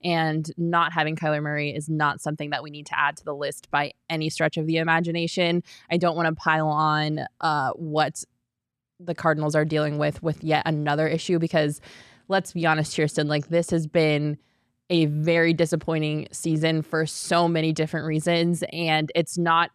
and not having Kyler Murray is not something that we need to add to the list by any stretch of the imagination. I don't want to pile on uh what the Cardinals are dealing with with yet another issue because let's be honest, Kirsten, like this has been a very disappointing season for so many different reasons, and it's not